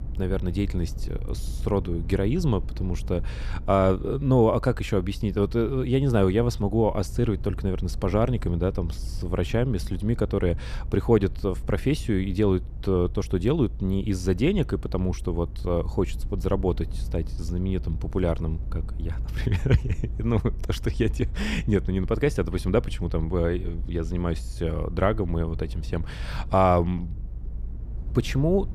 наверное, деятельность с роду героизма, потому что... А, ну, а как еще объяснить? Вот, я не знаю, я вас могу ассоциировать только, наверное, с пожарниками, да, там, с врачами, с людьми, которые приходят в профессию и делают то, что делают, не из-за денег, и потому что вот хочется подзаработать, стать знаменитым, популярным, как я, например. Ну, то, что я... Нет, ну, не на подкасте, а, допустим, да, почему там я занимаюсь драгом и вот этим всем. Почему